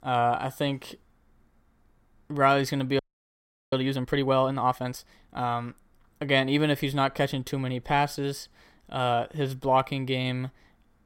Uh, I think Riley's going to be able to use him pretty well in the offense. Um, Again, even if he's not catching too many passes, uh, his blocking game